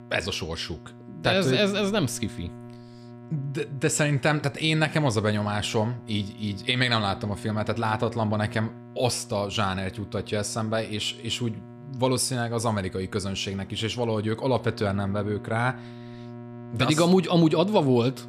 ez a sorsuk. De ez, ő... ez, ez, nem szifi. De, de szerintem, tehát én nekem az a benyomásom, így, így én még nem láttam a filmet, tehát láthatlanban nekem azt a zsánert juttatja eszembe, és, és úgy valószínűleg az amerikai közönségnek is, és valahogy ők alapvetően nem vevők rá. De Pedig az... amúgy, amúgy adva volt,